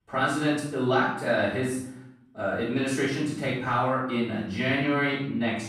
president elect. Uh, his uh, administration to take power in January